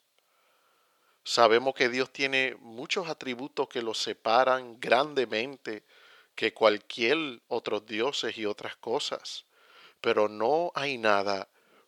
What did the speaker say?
Sabemos que Dios tiene muchos atributos que los separan grandemente que cualquier otros dioses y otras cosas, pero no hay nada